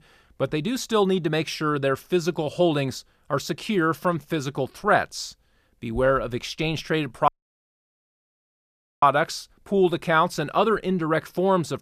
but they do still need to make sure their physical holdings are secure from physical threats. Beware of exchange traded products, pooled accounts, and other indirect forms